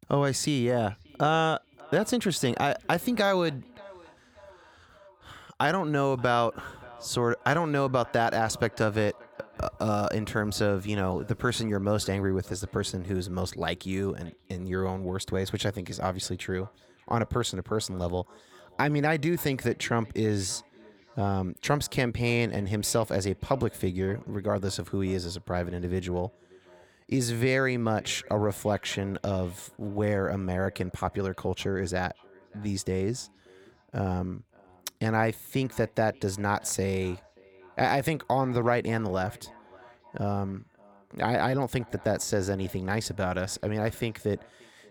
Oh, I see. Yeah, uh, that's interesting. I, I think I would. I don't know about sort. Of, I don't know about that aspect of it. Uh, in terms of you know, the person you're most angry with is the person who's most like you and in your own worst ways, which I think is obviously true on a person to person level. I mean, I do think that Trump is. Um, Trump's campaign and himself as a public figure, regardless of who he is as a private individual, is very much a reflection of where American popular culture is at these days. Um, and I think that that does not say, I think on the right and the left, um, I, I don't think that that says anything nice about us. I mean, I think that.